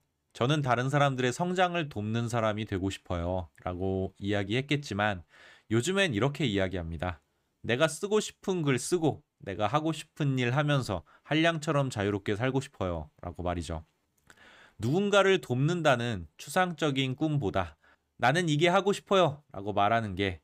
저는 다른 사람들의 성장을 돕는 사람이 되고 싶어요. 라고 이야기했겠지만, 요즘엔 이렇게 이야기합니다. 내가 쓰고 싶은 글 쓰고, 내가 하고 싶은 일 하면서 한량처럼 자유롭게 살고 싶어요. 라고 말이죠. 누군가를 돕는다는 추상적인 꿈보다 나는 이게 하고 싶어요. 라고 말하는